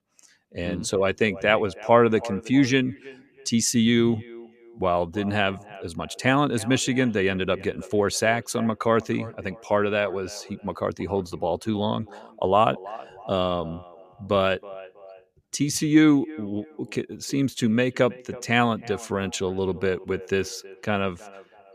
And mm-hmm. so I think that was part of the confusion. TCU, while didn't have as much talent as Michigan, they ended up getting four sacks on McCarthy. I think part of that was he, McCarthy holds the ball too long a lot. Um, but TCU w- seems to make up the talent differential a little bit with this kind of